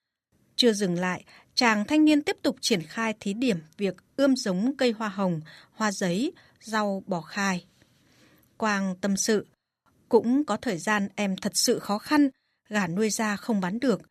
Chưa dừng lại, chàng thanh niên tiếp tục triển khai thí điểm việc ươm giống cây hoa hồng, hoa giấy, rau bỏ khai. Quang tâm sự, cũng có thời gian em thật sự khó khăn, gà nuôi ra không bán được,